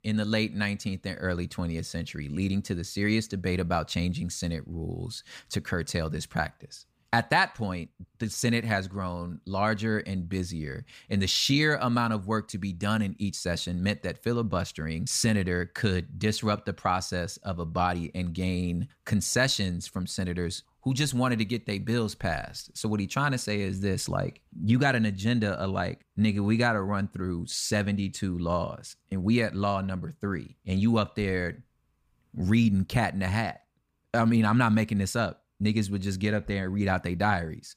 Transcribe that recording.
in the late 19th and early 20th century, leading to the serious debate about changing Senate rules to curtail this practice. At that point, the Senate has grown larger and busier. And the sheer amount of work to be done in each session meant that filibustering senator could disrupt the process of a body and gain concessions from senators who just wanted to get their bills passed. So what he's trying to say is this, like, you got an agenda of like, nigga, we gotta run through 72 laws and we at law number three, and you up there reading cat in the hat. I mean, I'm not making this up niggas would just get up there and read out their diaries